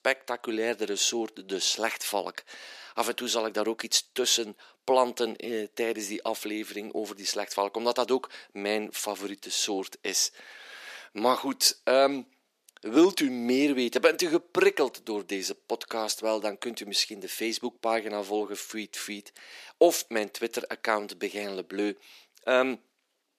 soort, de slechtvalk. Af en toe zal ik daar ook iets tussen planten eh, tijdens die aflevering over die slechtvalk, omdat dat ook mijn favoriete soort is. Maar goed... Um Wilt u meer weten? Bent u geprikkeld door deze podcast? Wel, dan kunt u misschien de Facebookpagina volgen, Feet of mijn Twitter-account, Begele Bleu. Um,